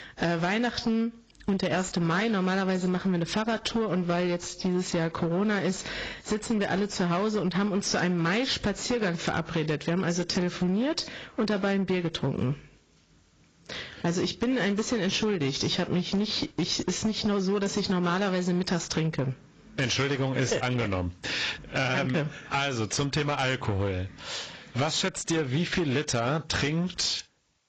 äh, Weihnachten und der 1. Mai. Normalerweise machen wir eine Fahrradtour und weil jetzt dieses Jahr Corona ist, sitzen wir alle zu Hause und haben uns zu einem Mai-Spaziergang verabredet. Wir haben also telefoniert und dabei ein Bier getrunken. Also ich bin ein bisschen entschuldigt. Ich habe mich nicht, es ist nicht nur so, dass ich normalerweise mittags trinke. Entschuldigung ist angenommen. ähm, Danke. Also zum Thema Alkohol. Was schätzt ihr, wie viel Liter trinkt